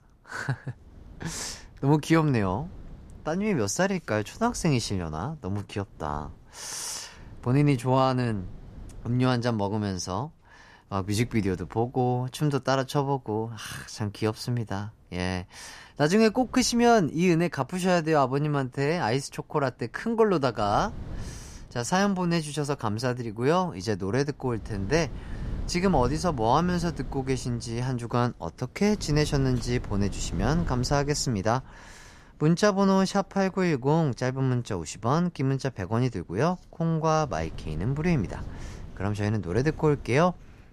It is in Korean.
너무 귀엽네요. 따님이 몇 살일까요? 초등학생이시려나? 너무 귀엽다. 본인이 좋아하는 음료 한잔 먹으면서 뮤직비디오도 보고 춤도 따라 쳐보고 아, 참 귀엽습니다. 예. 나중에 꼭 크시면 이 은혜 갚으셔야 돼요. 아버님한테 아이스 초코라떼 큰 걸로다가. 자 사연 보내주셔서 감사드리고요. 이제 노래 듣고 올 텐데 지금 어디서 뭐 하면서 듣고 계신지 한 주간 어떻게 지내셨는지 보내주시면 감사하겠습니다. 문자번호 샵8910 짧은 문자 50원 긴 문자 100원이 들고요. 콩과 마이케이는 무료입니다. 그럼 저희는 노래 듣고 올게요.